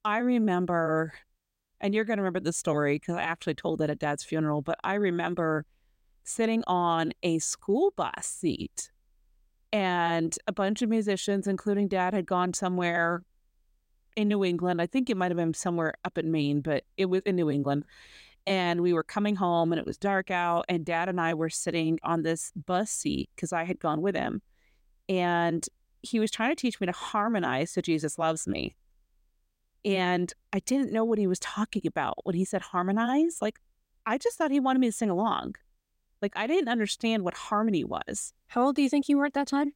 i remember and you're going to remember the story because i actually told it at dad's funeral but i remember sitting on a school bus seat and a bunch of musicians including dad had gone somewhere in new england i think it might have been somewhere up in maine but it was in new england and we were coming home and it was dark out, and dad and I were sitting on this bus seat because I had gone with him. And he was trying to teach me to harmonize. So Jesus loves me. And I didn't know what he was talking about when he said harmonize. Like I just thought he wanted me to sing along. Like I didn't understand what harmony was. How old do you think you were at that time?